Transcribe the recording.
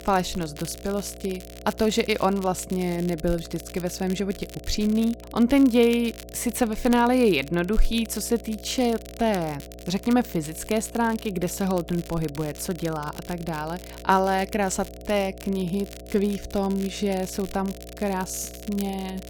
falešnost dospělosti a to, že i on vlastně nebyl vždycky ve svém životě upřímný. On ten děj, sice ve finále je jednoduchý, co se týče té... Řekněme, fyzické stránky, kde se Holden pohybuje, co dělá a tak dále. Ale krása té knihy kví v tom, že jsou tam krásně